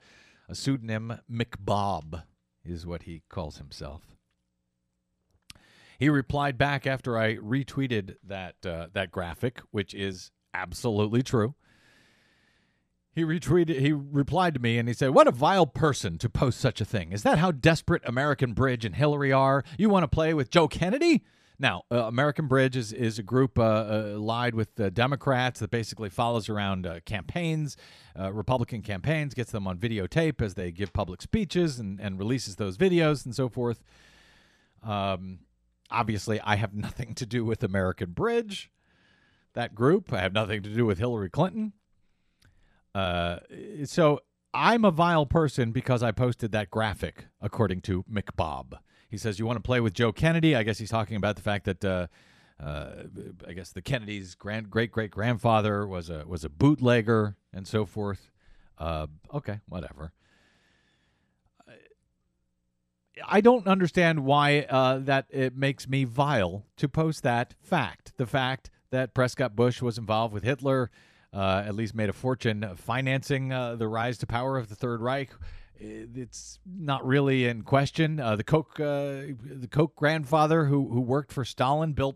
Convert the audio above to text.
a pseudonym, McBob is what he calls himself. He replied back after I retweeted that, uh, that graphic, which is absolutely true. He, retweeted, he replied to me and he said what a vile person to post such a thing is that how desperate american bridge and hillary are you want to play with joe kennedy now uh, american bridge is is a group uh, uh, allied with the uh, democrats that basically follows around uh, campaigns uh, republican campaigns gets them on videotape as they give public speeches and, and releases those videos and so forth um, obviously i have nothing to do with american bridge that group i have nothing to do with hillary clinton uh, so I'm a vile person because I posted that graphic, according to McBob. He says you want to play with Joe Kennedy. I guess he's talking about the fact that uh, uh, I guess the Kennedys' great great grandfather was a was a bootlegger and so forth. Uh, okay, whatever. I don't understand why uh, that it makes me vile to post that fact. The fact that Prescott Bush was involved with Hitler. Uh, at least made a fortune of financing uh, the rise to power of the Third Reich. It's not really in question. Uh, the Coke, uh, the Koch grandfather who who worked for Stalin